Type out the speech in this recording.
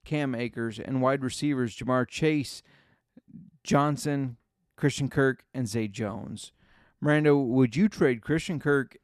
Cam Akers, and wide receivers Jamar Chase, Johnson, Christian Kirk, and Zay Jones. Miranda, would you trade Christian Kirk